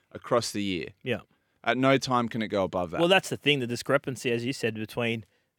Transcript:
across the year. Yeah, at no time can it go above that. Well, that's the thing, the discrepancy, as you said, between